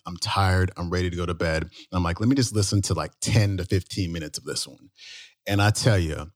I'm tired, I'm ready to go to bed. I'm like, let me just listen to like 10 to 15 minutes of this one, and I tell you.